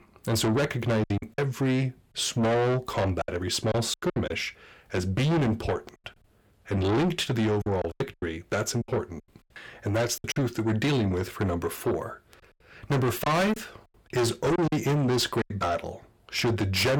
And so, recognizing every small combat, every small skirmish as being important and linked to the overall victory, that's important. And that's the truth that we're dealing with for number four. Number five is only in this great battle should the